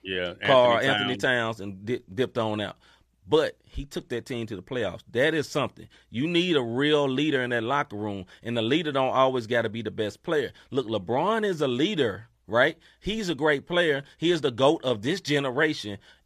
Towns, Anthony Towns and di- dipped on out. But he took that team to the playoffs. That is something. You need a real leader in that locker room, and the leader don't always got to be the best player. Look, LeBron is a leader, right? He's a great player. He is the goat of this generation.